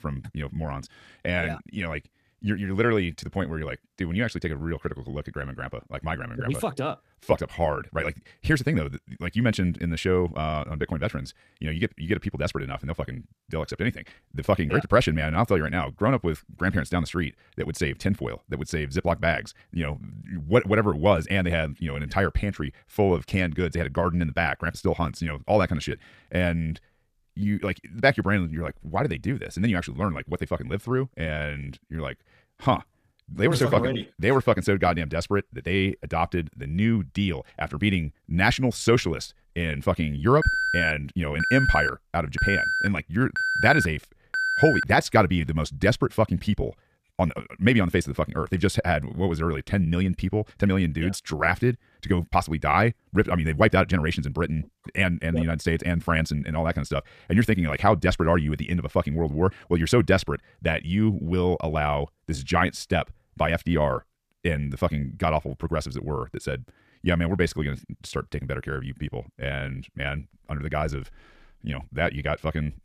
from, you know, morons. And, yeah. you know, like, you're, you're literally to the point where you're like dude when you actually take a real critical look at grandma and grandpa like my grandma and grandpa fucked up fucked up hard right like here's the thing though that, like you mentioned in the show uh, on bitcoin veterans you know you get you get a people desperate enough and they'll fucking they accept anything the fucking great yeah. depression man and i'll tell you right now growing up with grandparents down the street that would save tinfoil, that would save Ziploc bags, you know, what whatever it was, and they had, you know, an entire pantry full of canned goods. They had a garden in the back, Grandpa Still Hunts, you know, all that kind of shit. And you like the back of your brain, you're like, why do they do this? And then you actually learn like what they fucking live through, and you're like, huh. They were, were so fucking. fucking they were fucking so goddamn desperate that they adopted the New Deal after beating National Socialists in fucking Europe and you know an empire out of Japan and like you're that is a holy. That's got to be the most desperate fucking people on the, maybe on the face of the fucking earth. They've just had what was it really? Ten million people, ten million dudes yeah. drafted to go possibly die. Ripped, I mean, they've wiped out generations in Britain and and yep. the United States and France and, and all that kind of stuff. And you're thinking, like, how desperate are you at the end of a fucking world war? Well, you're so desperate that you will allow this giant step by FDR and the fucking god awful progressives that were, that said, yeah, man, we're basically going to start taking better care of you people. And, man, under the guise of, you know, that you got fucking.